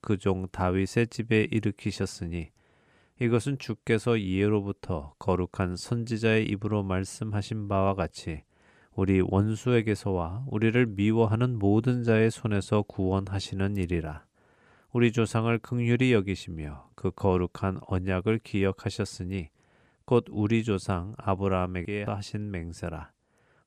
그종 다윗의 집에 일으키셨으니 이것은 주께서 이0로부터 거룩한 선지자의 입으로 말씀하신 바와 같이 우리 원수에게서와 우리를 미워하는 모든 자의 손에서 구원하시는 일이라. 우리 조상을 극률히 여기시며 그 거룩한 언약을 기억하셨으니 곧 우리 조상 아브라함에게 하신 맹세라.